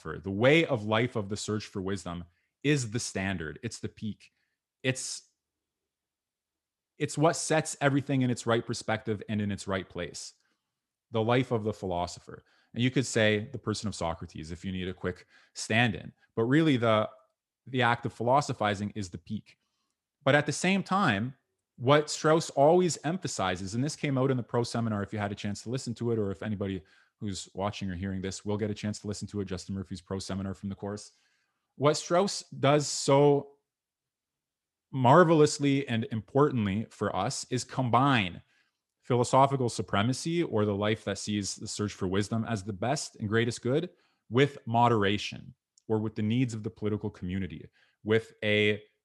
the way of life of the search for wisdom, is the standard. It's the peak. It's, it's what sets everything in its right perspective and in its right place. The life of the philosopher. And you could say the person of Socrates if you need a quick stand-in. But really the, the act of philosophizing is the peak. But at the same time, what Strauss always emphasizes, and this came out in the pro seminar if you had a chance to listen to it, or if anybody who's watching or hearing this will get a chance to listen to it, Justin Murphy's pro seminar from the course. What Strauss does so marvelously and importantly for us is combine philosophical supremacy or the life that sees the search for wisdom as the best and greatest good with moderation or with the needs of the political community, with a